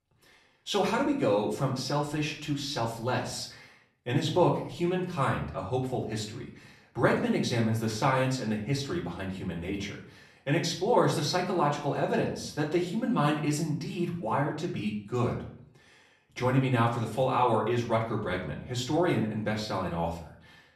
So, how do we go from selfish to selfless? In his book, Humankind A Hopeful History, Bregman examines the science and the history behind human nature and explores the psychological evidence that the human mind is indeed wired to be good. Joining me now for the full hour is Rutger Bregman, historian and best selling author.